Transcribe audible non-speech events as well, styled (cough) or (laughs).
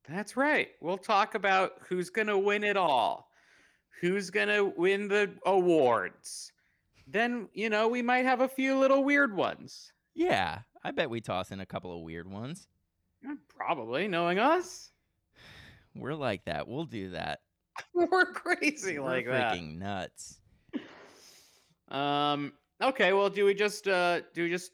That's right. We'll talk about who's going to win it all. Who's going to win the awards? Then, you know, we might have a few little weird ones. Yeah, I bet we toss in a couple of weird ones. Probably, knowing us. We're like that. We'll do that. (laughs) We're crazy We're like freaking that. Freaking nuts. (laughs) um, okay, well, do we just uh, do we just